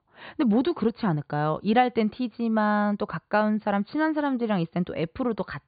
근데 모두 그렇지 않을까요? 일할 땐 T지만, 또 가까운 사람, 친한 사람들이랑 있으면또 F로 또